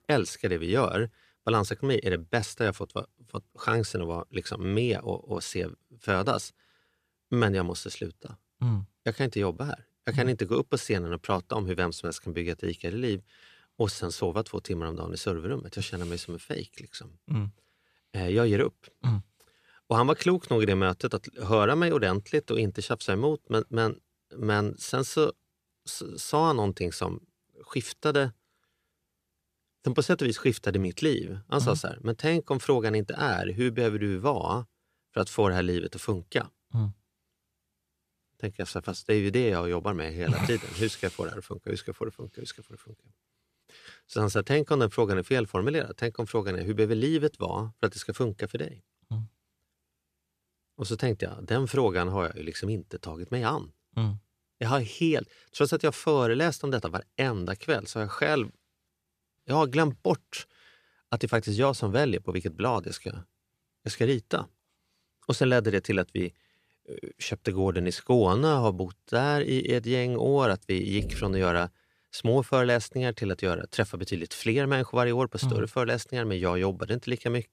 älskar det vi gör. Balansekonomi är det bästa jag har fått, var, fått chansen att vara liksom med och, och se födas. Men jag måste sluta. Mm. Jag kan inte jobba här. Jag mm. kan inte gå upp på scenen och prata om hur vem som helst kan bygga ett rikare liv och sen sova två timmar om dagen i serverrummet. Jag känner mig som en fejk. Liksom. Mm. Eh, jag ger upp. Mm. Och Han var klok nog i det mötet att höra mig ordentligt och inte tjafsa emot. Men, men, men sen så, så sa han någonting som skiftade. Som på sätt och vis skiftade mitt liv. Han mm. sa så här, men tänk om frågan inte är, hur behöver du vara för att få det här livet att funka? Mm. tänker jag, alltså, fast det är ju det jag jobbar med hela tiden. Hur ska jag få det här att funka? Hur ska jag få det att funka? Hur ska jag få det att funka? Så han sa, tänk om den frågan är felformulerad? Tänk om frågan är, hur behöver livet vara för att det ska funka för dig? Mm. Och så tänkte jag, den frågan har jag ju liksom inte tagit mig an. Mm. Jag har helt, Trots att jag har föreläst om detta varenda kväll så har jag själv jag har glömt bort att det är faktiskt är jag som väljer på vilket blad jag ska, jag ska rita. Och sen ledde det till att vi köpte gården i Skåne, har bott där i ett gäng år, att vi gick från att göra små föreläsningar till att göra, träffa betydligt fler människor varje år på större mm. föreläsningar. Men jag jobbade inte lika